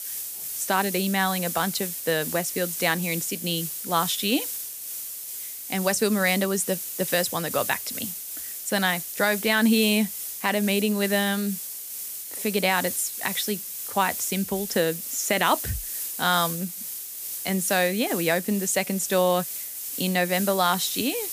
Started emailing a bunch of the Westfields down here in Sydney last year. And Westfield Miranda was the, the first one that got back to me. So then I drove down here, had a meeting with them, figured out it's actually quite simple to set up. Um, and so, yeah, we opened the second store. In November last year,